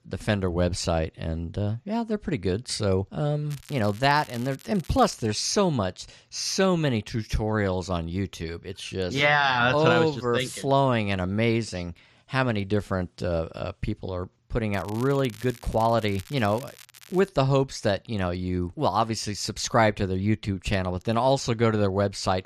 the Fender website and uh, yeah they're pretty good so um, you know that and and plus there's so much so many tutorials on YouTube it's just yeah overflowing and amazing how many different uh, uh, people are putting out really good quality you know. With the hopes that you know you will obviously subscribe to their YouTube channel, but then also go to their